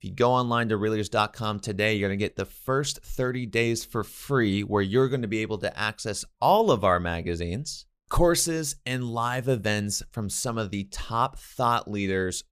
you go online to RealLeaders.com today, you're going to get the first 30 days for free where you're going to be able to access all of our magazines. Courses and live events from some of the top thought leaders